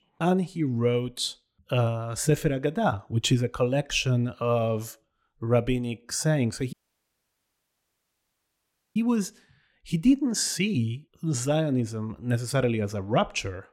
and he wrote uh, Sefer Agada, which is a collection of rabbinic sayings. So he was—he didn't see Zionism necessarily as a rupture,